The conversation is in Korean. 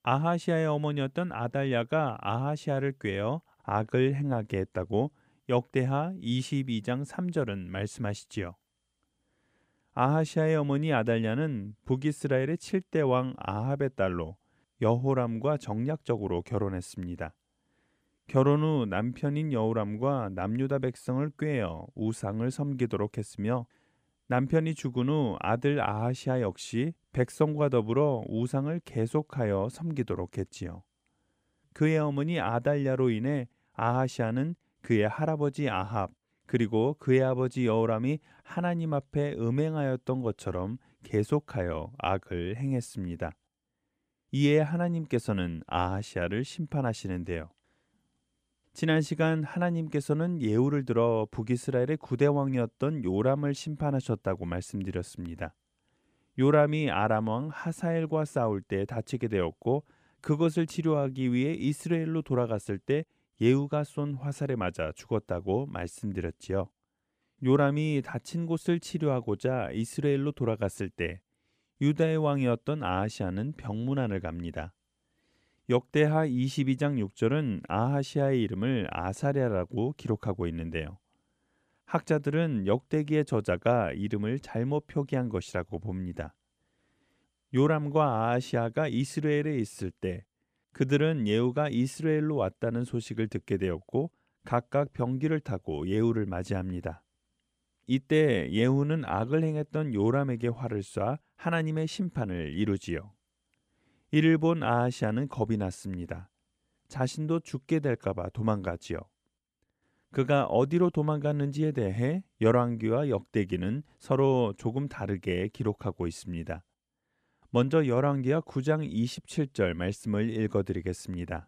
아하시아의 어머니였던 아달아가 아하시아를 꾀어 악을 행하게 했다고 역대하 22장 3절은 말씀하시지요. 아하시아의 어머니 아달리는 북이스라엘의 7대 왕 아합의 딸로 여호람과 정략적으로 결혼했습니다. 결혼 후 남편인 여호람과 남유다 백성을 꾀여 우상을 섬기도록 했으며 남편이 죽은 후 아들 아하시아 역시 백성과 더불어 우상을 계속하여 섬기도록 했지요. 그의 어머니 아달리로 인해 아하시아는 그의 할아버지 아합, 그리고 그의 아버지 여호람이 하나님 앞에 음행하였던 것처럼 계속하여 악을 행했습니다. 이에 하나님께서는 아하시아를 심판하시는데요. 지난 시간 하나님께서는 예우를 들어 북이스라엘의 구대왕이었던 요람을 심판하셨다고 말씀드렸습니다. 요람이 아람 왕 하사엘과 싸울 때 다치게 되었고 그것을 치료하기 위해 이스라엘로 돌아갔을 때. 예후가쏜 화살에 맞아 죽었다고 말씀드렸지요 요람이 다친 곳을 치료하고자 이스라엘로 돌아갔을 때 유다의 왕이었던 아하시아는 병문안을 갑니다 역대하 22장 6절은 아하시아의 이름을 아사리아라고 기록하고 있는데요 학자들은 역대기의 저자가 이름을 잘못 표기한 것이라고 봅니다 요람과 아하시아가 이스라엘에 있을 때 그들은 예우가 이스라엘로 왔다는 소식을 듣게 되었고 각각 병기를 타고 예우를 맞이합니다. 이때 예우는 악을 행했던 요람에게 화를 쏴 하나님의 심판을 이루지요. 이를 본 아하시아는 겁이 났습니다. 자신도 죽게 될까봐 도망갔지요. 그가 어디로 도망갔는지에 대해 열왕기와 역대기는 서로 조금 다르게 기록하고 있습니다. 먼저 열왕기하 9장 27절 말씀을 읽어 드리겠습니다.